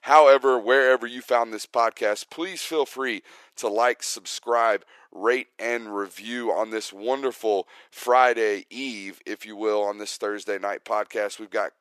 However, wherever you found this podcast, please feel free to like, subscribe, rate, and review on this wonderful Friday Eve, if you will, on this Thursday night podcast we've got